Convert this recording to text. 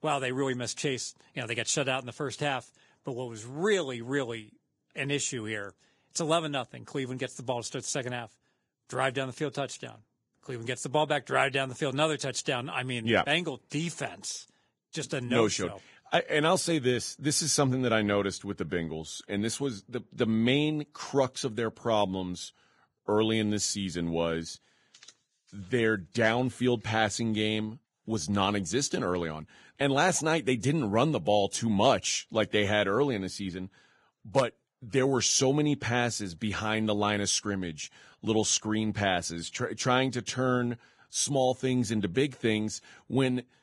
"Well, they really missed chase." You know, they got shut out in the first half. But what was really, really an issue here? It's eleven 0 Cleveland gets the ball to start the second half. Drive down the field, touchdown. Cleveland gets the ball back. Drive down the field, another touchdown. I mean, the yeah. Bengal defense, just a no, no show. show. I, and I'll say this: This is something that I noticed with the Bengals, and this was the the main crux of their problems early in this season was their downfield passing game was non-existent early on. And last night they didn't run the ball too much like they had early in the season, but there were so many passes behind the line of scrimmage, little screen passes, tr- trying to turn small things into big things when.